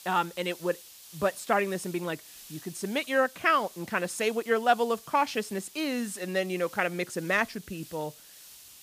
Um. And it would, but starting this and being like, you could submit your account and kind of say what your level of cautiousness is, and then you know, kind of mix and match with people.